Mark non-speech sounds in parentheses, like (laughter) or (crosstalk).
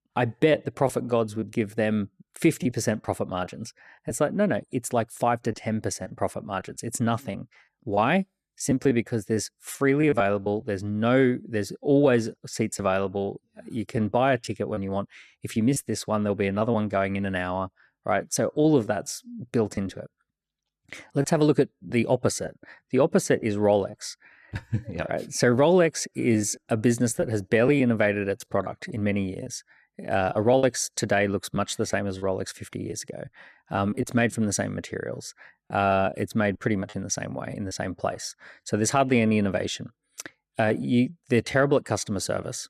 I bet the profit gods would give them 50 percent profit margins it's like no no it's like five to ten percent profit margins it's nothing why simply because there's freely available there's no there's always seats available you can buy a ticket when you want if you miss this one there'll be another one going in an hour right so all of that's built into it let's have a look at the opposite the opposite is Rolex. (laughs) yeah. All right. So Rolex is a business that has barely innovated its product in many years. Uh, a Rolex today looks much the same as a Rolex fifty years ago. Um, it's made from the same materials. Uh, it's made pretty much in the same way, in the same place. So there's hardly any innovation. Uh, you, they're terrible at customer service.